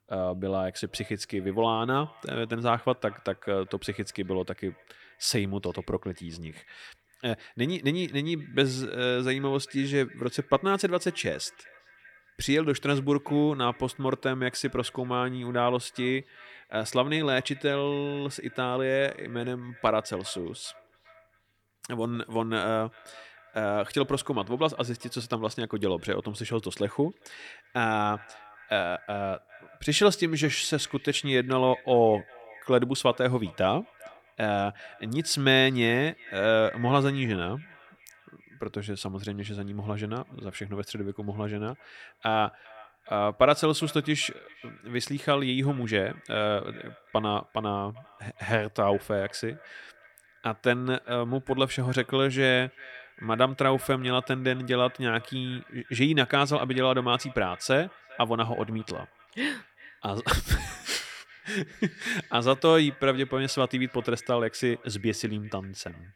byla jaksi psychicky vyvolána, ten záchvat, tak, tak to psychicky bylo taky sejmu to, to prokletí z nich. Není, bez zajímavosti, že v roce 1526 přijel do Štrasburku na postmortem jaksi si události slavný léčitel z Itálie jménem Paracelsus. On, on uh, uh, chtěl proskoumat v oblast a zjistit, co se tam vlastně jako dělo, protože o tom se z doslechu. slechu uh, uh, uh, Přišel s tím, že se skutečně jednalo o kledbu svatého víta, nicméně mohla za ní žena, protože samozřejmě, že za ní mohla žena, za všechno ve středověku mohla žena. A Paracelsus totiž vyslýchal jejího muže, pana, pana Herr Traufe, jaksi. a ten mu podle všeho řekl, že Madame Traufe měla ten den dělat nějaký, že jí nakázal, aby dělala domácí práce a ona ho odmítla. A za to jí pravděpodobně svatý vít potrestal jaksi s běsilým tancem.